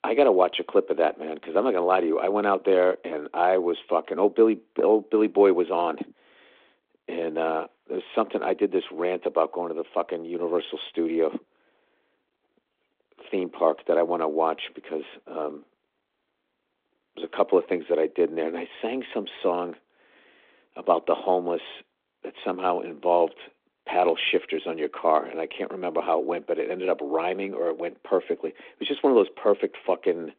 I got to watch a clip of that, man, because I'm not going to lie to you. I went out there and I was fucking, old oh, Billy, Bill, Billy Boy was on. And uh there's something, I did this rant about going to the fucking Universal Studio theme park that I want to watch because um there's a couple of things that I did in there. And I sang some song about the homeless that somehow involved. Paddle shifters on your car, and I can't remember how it went, but it ended up rhyming, or it went perfectly. It was just one of those perfect fucking,